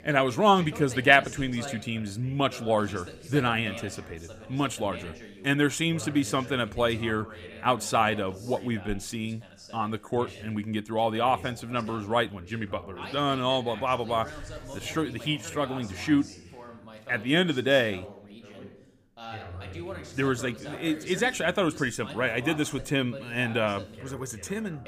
And I was wrong because the gap between these two teams is much larger than I anticipated. Much larger. And there seems to be something at play here outside of what we've been seeing. On the court, and we can get through all the offensive numbers, right? What Jimmy Butler has done, and all blah blah blah blah. The, sh- the Heat struggling to shoot. At the end of the day, there was like it's, it's actually I thought it was pretty simple, right? I did this with Tim, and uh, was it was it Tim and